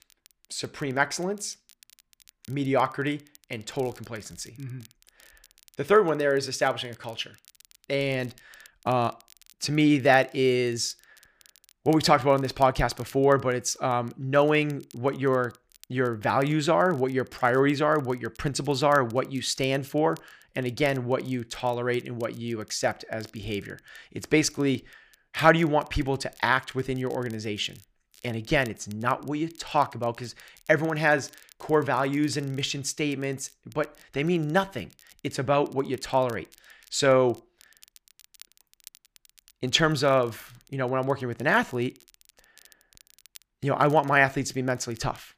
Supreme excellence, mediocrity, and total complacency. Mm-hmm. The third one there is establishing a culture, and uh, to me, that is what we've talked about on this podcast before. But it's um, knowing what your your values are, what your priorities are, what your principles are, what you stand for, and again, what you tolerate and what you accept as behavior. It's basically how do you want people to act within your organization. And again, it's not what you talk about because everyone has core values and mission statements, but they mean nothing. It's about what you tolerate. So, in terms of you know, when I'm working with an athlete, you know, I want my athletes to be mentally tough,